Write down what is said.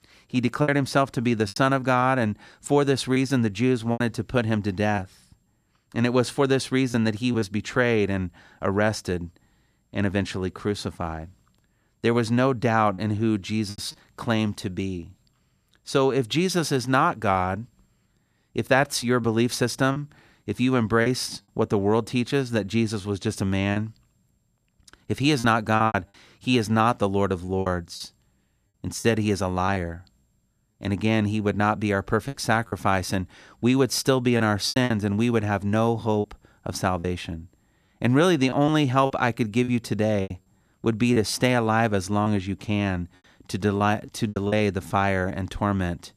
He declared himself to be the Son of God. And for this reason, the Jews wanted to put him to death. And it was for this reason that he was betrayed and arrested and eventually crucified. There was no doubt in who Jesus claimed to be. So if Jesus is not God, if that's your belief system, if you embrace what the world teaches that Jesus was just a man, if he is not God, he is not the Lord of Lords. Instead, he is a liar. And again, he would not be our perfect sacrifice, and we would still be in our sins, and we would have no hope of salvation. And really, the only help I could give you today would be to stay alive as long as you can to delay the fire and torment